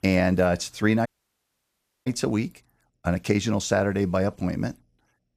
And uh, it's three nights a week, an occasional Saturday by appointment.